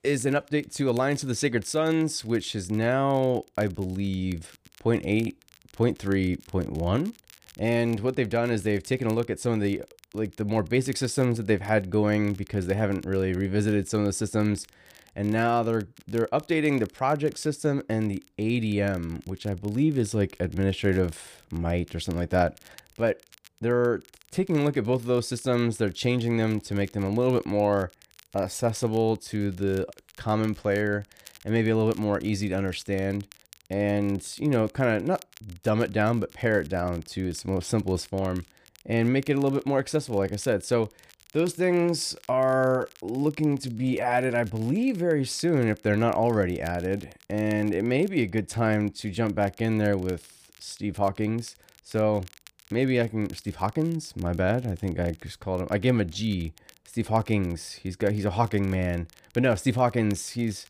is an update to Alliance of the Sacred Suns, which is now, I believe, 0.8, 0.3, 0.1. And what they've done is they've taken a look at some of the like the more basic systems that they've had going because they haven't really revisited some of the systems and now they're they're updating the project system and the ADM which I believe is like administrative might or something like that but they're taking a look at both of those systems they're changing them to make them a little bit more accessible to the common player and maybe a little bit more easy to understand and you know kind of not dumb it down but pare it down to its most simplest form and make it a little bit more accessible, like I said. So, those things are looking to be added, I believe, very soon, if they're not already added. And it may be a good time to jump back in there with Steve Hawkins. So, maybe I can. Steve Hawkins, my bad. I think I just called him. I gave him a G. Steve Hawkins. He's, got, he's a Hawking man. But no, Steve Hawkins, he's